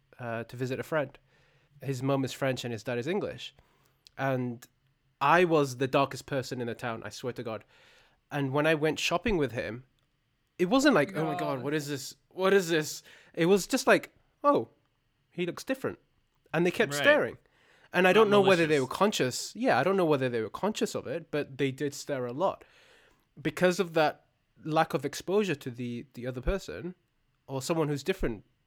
to visit a friend his mom is french and his dad is english and i was the darkest person in the town i swear to god and when i went shopping with him it wasn't like, oh my God, what is this? What is this? It was just like, oh, he looks different. And they kept staring. Right. And I Not don't know malicious. whether they were conscious. Yeah, I don't know whether they were conscious of it, but they did stare a lot. Because of that lack of exposure to the, the other person or someone who's different